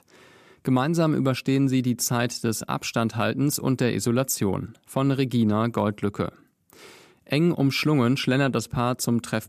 Gemeinsam überstehen sie die Zeit des Abstandhaltens und der Isolation von Regina Goldlücke. Eng umschlungen schlendert das Paar zum